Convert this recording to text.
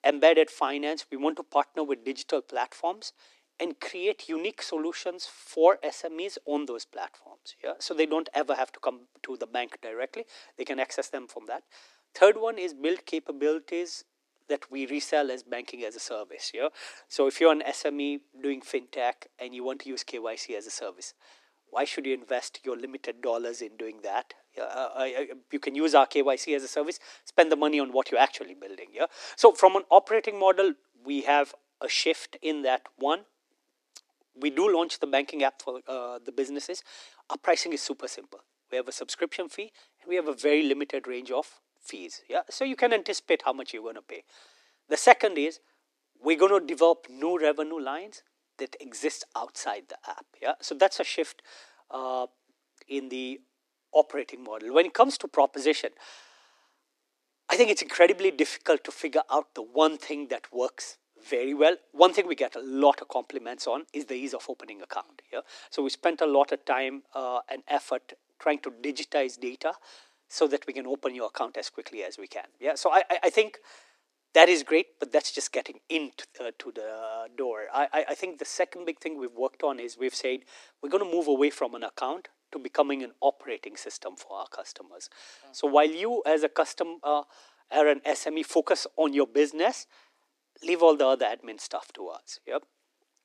Embedded finance. We want to partner with digital platforms and create unique solutions for SMEs on those platforms. Yeah. So they don't ever have to come to the bank directly. They can access them from that. Third one is build capabilities. That we resell as banking as a service. Yeah? So, if you're an SME doing fintech and you want to use KYC as a service, why should you invest your limited dollars in doing that? You can use our KYC as a service, spend the money on what you're actually building. Yeah? So, from an operating model, we have a shift in that one. We do launch the banking app for uh, the businesses. Our pricing is super simple we have a subscription fee, and we have a very limited range of fees yeah? so you can anticipate how much you're going to pay the second is we're going to develop new revenue lines that exist outside the app yeah? so that's a shift uh, in the operating model when it comes to proposition i think it's incredibly difficult to figure out the one thing that works very well one thing we get a lot of compliments on is the ease of opening account yeah? so we spent a lot of time uh, and effort trying to digitize data so that we can open your account as quickly as we can. Yeah. So I I, I think that is great, but that's just getting into uh, to the door. I, I I think the second big thing we've worked on is we've said we're going to move away from an account to becoming an operating system for our customers. Mm-hmm. So while you as a custom or uh, an SME focus on your business, leave all the other admin stuff to us. Yeah.